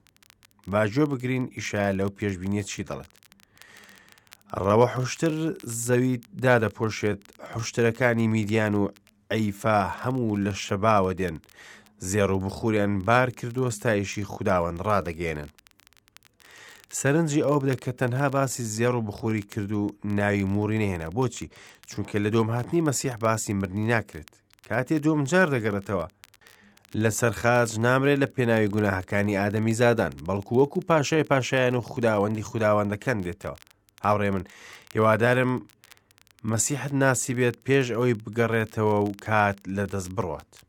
باجۆ بگرین ئیشە لەو پێشبینە چشی دەڵێت ڕەوە حوشتر زەویتدادەپۆشێت حوشەرەکانی میدان و ئەیفا هەموو لە شەباوە دێن زێڕ و بخورێن بار کرد و وەستایشی خودداوەند ڕا دەگێنن سەرنججی ئەو بدەکە تەنها باسی زێڕ و بخوری کرد و ناوی مووری نەهێنە بۆچی چونکە لە دۆم هاتنی مەسیح باسی بەری ناکرێت کاتێ دوۆم جار دەگەرتەوە لە سەرخاز ژ ناممرێت لە پێناویگوونهەکانی ئادەمی زادان بەڵکووەک و پاشای پاشیان و خداوەندی خودداوەندەکە دێتەوە هاوڕێ من هێوادارم مەسیحدناسی بێت پێش ئەوی بگەڕێتەوە و کات لە دەست بڕات